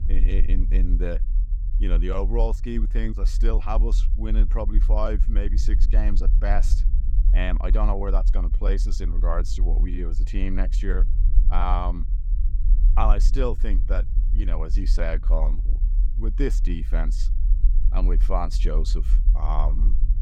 in-, in in the You know the overall scheme of things I still have us winning probably five Maybe six games at best And um, I don't know where that's going to place us In regards to what we do as a team next year Um, And I still think that you know as you said Colin with this defense and with Vance Joseph um,